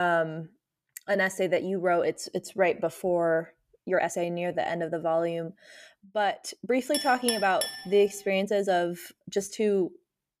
an essay that you wrote—it's—it's it's right before your essay, near the end of the volume. But briefly talking about the experiences of, just to